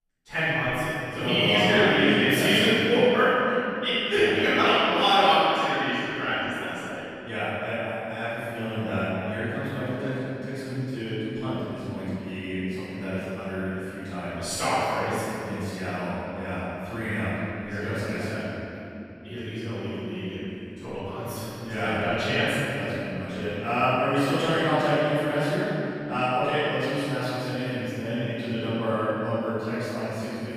ten punts in, he so he, he's going to be in mid-season form. He, yeah. he got a lot of opportunities to practice last night yeah i, I, I have a feeling that and here comes michael dixon, dixon to, to punt is going to be something that is uttered a few times a stock phrase in seattle yeah three and out here he's comes gonna, dixon uh, he's, he's going to lead the league in total punts yeah that got a chance that's pretty much it, it. Um, are we still trying to contact ian furness here uh, okay let's do some ask us anything's then into the dunbar lumber text line